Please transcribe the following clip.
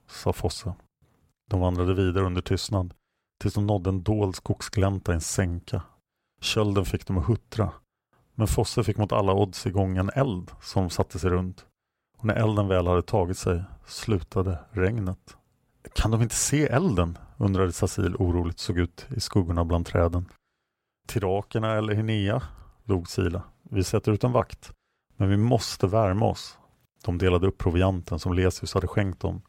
sa Fosse. De vandrade vidare under tystnad, tills de nådde en dold skogsglänta en sänka Kölden fick dem att huttra, men Fosse fick mot alla odds igång en eld som satte sig runt. Och när elden väl hade tagit sig slutade regnet. Kan de inte se elden? undrade Sasil oroligt såg ut i skuggorna bland träden. Tirakerna eller Hinea log Sila. Vi sätter ut en vakt, men vi måste värma oss. De delade upp provianten som Lesius hade skänkt dem